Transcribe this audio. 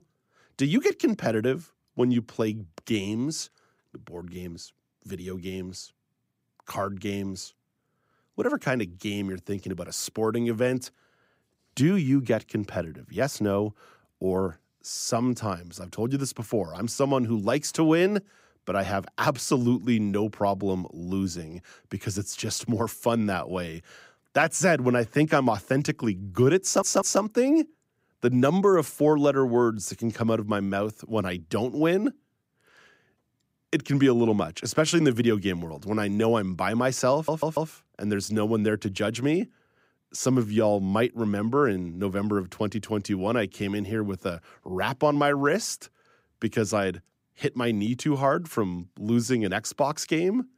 Do you get competitive? When you play games, board games, video games, card games, whatever kind of game you're thinking about, a sporting event, do you get competitive? Yes, no, or sometimes. I've told you this before. I'm someone who likes to win, but I have absolutely no problem losing because it's just more fun that way. That said, when I think I'm authentically good at something, the number of four letter words that can come out of my mouth when I don't win. It can be a little much, especially in the video game world, when I know I'm by myself and there's no one there to judge me. Some of y'all might remember in November of 2021, I came in here with a wrap on my wrist because I'd hit my knee too hard from losing an Xbox game.